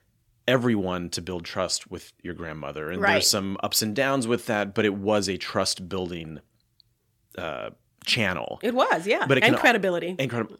everyone to build trust with your grandmother. And right. there's some ups and downs with that, but it was a trust-building uh, channel. It was, yeah, but incredible credibility, and credi-